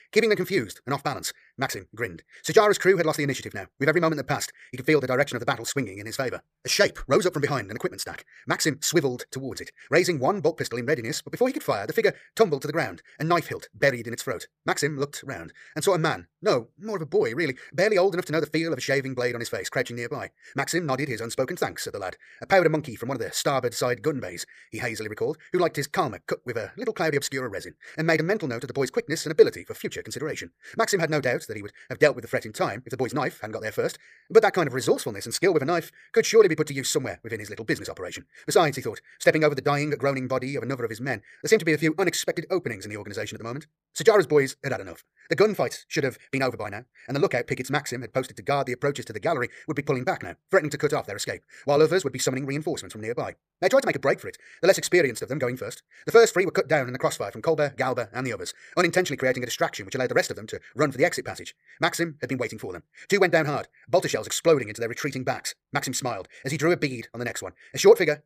keeping them confused and off-balance. Maxim grinned. Sejara's crew had lost the initiative now. With every moment that passed, he could feel the direction of the battle swinging in his favour. A shape rose up from behind an equipment stack. Maxim swiveled towards it, raising one bolt pistol in readiness, but before he could fire, the figure tumbled to the ground, a knife hilt buried in its throat. Maxim looked round and saw a man. No, more of a boy, really, barely old enough to know the feel of a shaving blade on his face crouching nearby. Maxim nodded his unspoken thanks at the lad, a powder monkey from one of the starboard side gun bays, he hazily recalled, who liked his calmer cut with a little cloudy obscure resin, and made a mental note of the boy's quickness and ability for future consideration. Maxim had no doubt that he would have dealt with the threat in time if the boy's knife hadn't got there first. But that kind of resourcefulness and skill with a knife could surely be put to use somewhere within his little business operation. Besides, he thought, stepping over the dying, groaning body of another of his men, there seemed to be a few unexpected openings in the organization at the moment. Sejara's boys had had enough. The gunfight should have been over by now, and the lookout pickets Maxim had posted to guard the approaches to the gallery would be pulling back now, threatening to cut off their escape while others would be summoning reinforcements from nearby they tried to make a break for it the less experienced of them going first the first three were cut down in the crossfire from colbert galba and the others unintentionally creating a distraction which allowed the rest of them to run for the exit passage maxim had been waiting for them two went down hard bolter shells exploding into their retreating backs maxim smiled as he drew a bead on the next one a short figure